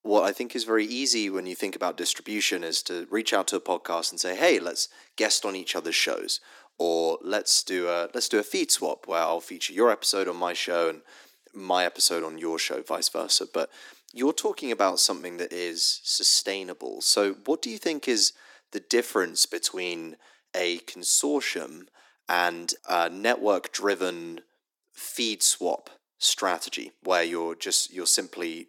what I think is very easy when you think about distribution is to reach out to a podcast and say, Hey, let's guest on each other's shows. Or let's do a let's do a feed swap where I'll feature your episode on my show and my episode on your show, vice versa. But you're talking about something that is sustainable so what do you think is the difference between a consortium and a network driven feed swap strategy where you're just you're simply